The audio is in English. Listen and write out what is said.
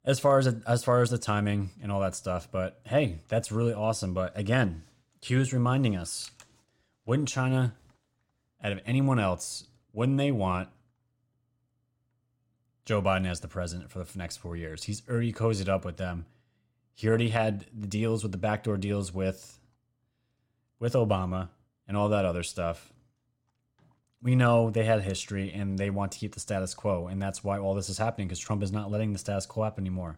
as far as as far as the timing and all that stuff. But hey, that's really awesome. But again, Q is reminding us. Wouldn't China, out of anyone else, wouldn't they want Joe Biden as the president for the next four years? He's already cozied up with them. He already had the deals with the backdoor deals with with Obama and all that other stuff. We know they had history and they want to keep the status quo, and that's why all this is happening. Because Trump is not letting the status quo happen anymore.